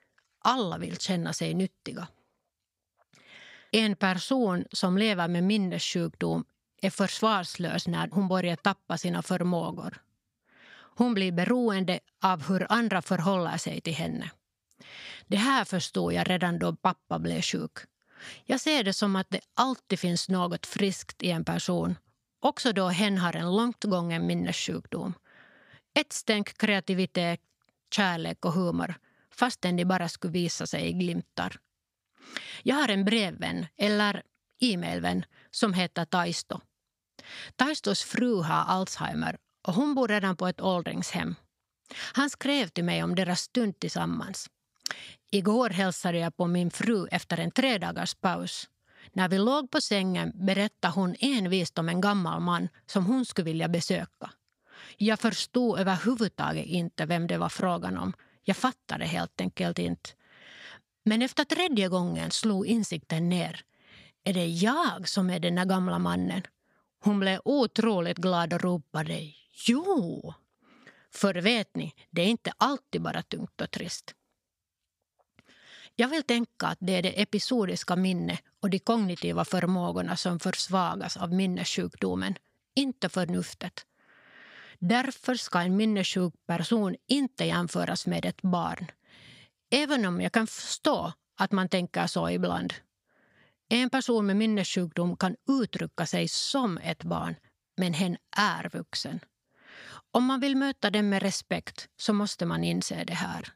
Alla vill känna sig nyttiga. En person som lever med minnessjukdom är försvarslös när hon börjar tappa sina förmågor. Hon blir beroende av hur andra förhåller sig till henne. Det här förstod jag redan då pappa blev sjuk. Jag ser det som att det alltid finns något friskt i en person också då hen har en långt gången minnessjukdom. Ett stänk kreativitet, kärlek och humor fastän de bara skulle visa sig i glimtar. Jag har en brevvän, eller e-mailvän, som heter Taisto. Taistos fru har alzheimer och hon bor redan på ett åldringshem. Han skrev till mig om deras stund tillsammans. I går hälsade jag på min fru efter en tre dagars paus. När vi låg på sängen berättade hon envist om en gammal man som hon skulle vilja besöka. Jag förstod överhuvudtaget inte vem det var frågan om. Jag fattade helt enkelt inte. Men efter tredje gången slog insikten ner. Är det jag som är den gamla mannen? Hon blev otroligt glad och ropade. Jo! För vet ni, det är inte alltid bara tungt och trist. Jag vill tänka att det är det episodiska minnet och de kognitiva förmågorna som försvagas av minnesjukdomen, inte förnuftet. Därför ska en minnesjuk person inte jämföras med ett barn. Även om jag kan förstå att man tänker så ibland. En person med minnesjukdom kan uttrycka sig som ett barn men hen är vuxen. Om man vill möta den med respekt så måste man inse det här.